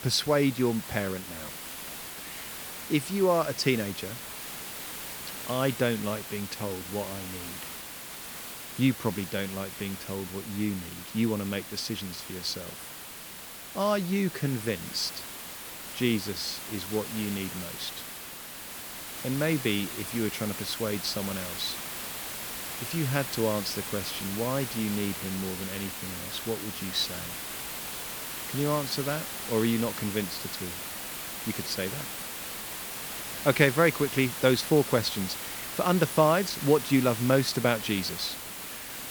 Persuade your parent now. If you are a teenager, I don't like being told what I need. You probably don't like being told what you need. You want to make decisions for yourself. Are you convinced Jesus is what you need most? And maybe if you were trying to persuade someone else, if you had to answer the question, why do you need him more than anything else, what would you say? Can you answer that? Or are you not convinced at all? You could say that. Okay, very quickly, those four questions. For under fives, what do you love most about Jesus?